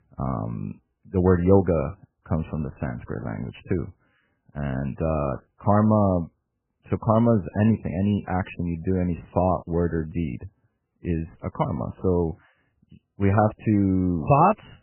Um, the word yoga comes from the Sanskrit language too. And uh, karma, so karma is anything, any action you do, any thought, word, or deed, is a karma. So we have to thoughts.